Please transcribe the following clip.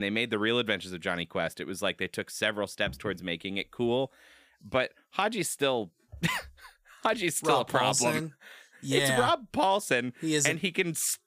they made the real adventures of johnny quest it was like they took several steps towards making it cool but Haji's still Haji's still rob a problem yeah it's rob paulson he is a- and he can